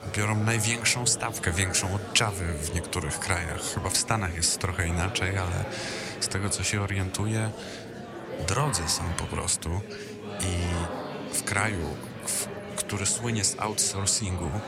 biorą największą stawkę, większą od Javy w niektórych krajach. Chyba w Stanach jest trochę inaczej, ale z tego co się orientuję, drodzy są po prostu. I w kraju, który słynie z outsourcingu